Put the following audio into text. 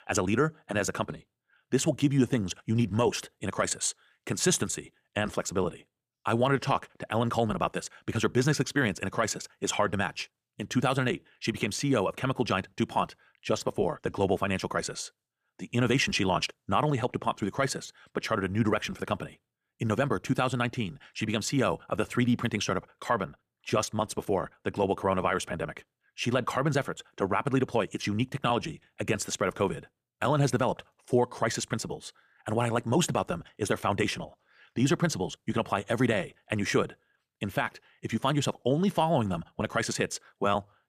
as a leader and as a company. This will give you the things you need most in a crisis consistency and flexibility. I wanted to talk. To Ellen Coleman about this because her business experience in a crisis is hard to match. In 2008, she became CEO of chemical giant DuPont just before the global financial crisis. The innovation she launched not only helped DuPont through the crisis, but charted a new direction for the company. In November 2019, she became CEO of the 3D printing startup Carbon just months before the global coronavirus pandemic. She led Carbon's efforts to rapidly deploy its unique technology against the spread of COVID. Ellen has developed four crisis principles. And what I like most about them is they're foundational. These are principles you can apply every day, and you should. In fact, if you find yourself only following them when a crisis hits, well,